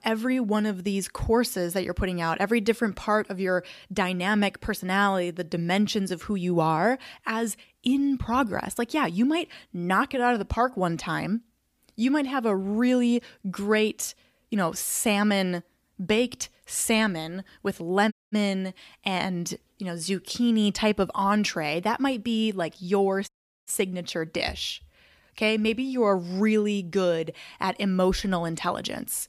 every one of these courses that you're putting out, every different part of your dynamic personality, the dimensions of who you are as in progress. Like yeah, you might knock it out of the park one time, you might have a really great, you know, salmon, baked salmon with lemon and, you know, zucchini type of entree. That might be like your signature dish. Okay. Maybe you are really good at emotional intelligence.